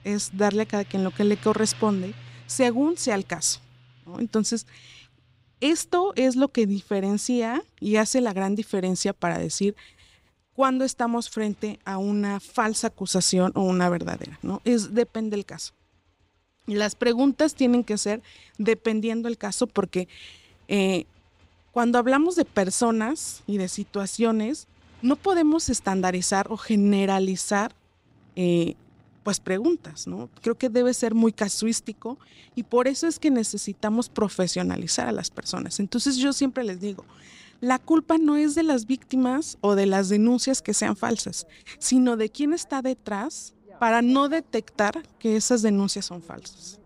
es darle a cada quien lo que le corresponde según sea el caso. ¿no? entonces esto es lo que diferencia y hace la gran diferencia para decir cuándo estamos frente a una falsa acusación o una verdadera. no es depende del caso. las preguntas tienen que ser dependiendo del caso porque eh, cuando hablamos de personas y de situaciones, no podemos estandarizar o generalizar eh, pues preguntas, ¿no? Creo que debe ser muy casuístico y por eso es que necesitamos profesionalizar a las personas. Entonces yo siempre les digo: la culpa no es de las víctimas o de las denuncias que sean falsas, sino de quién está detrás para no detectar que esas denuncias son falsas.